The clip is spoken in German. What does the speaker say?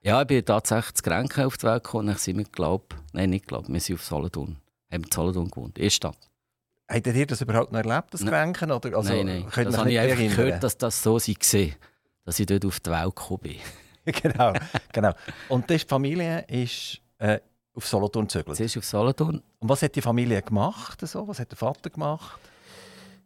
Ja, ich bin tatsächlich zum Grenken auf die Welt gekommen. Und ich glaube, nein, nicht glaube, wir sind auf Solothurn. Wir haben gewohnt, erst dann. Habt ihr das überhaupt noch erlebt, das Kranken nein. Also nein, nein, das, das nicht habe ich nicht gehört, dass das so war, dass ich dort auf die Welt gekommen bin. genau, genau. Und die Familie ist, äh, auf Sie ist auf Solothurn. Und was hat die Familie gemacht? Also? Was hat der Vater gemacht?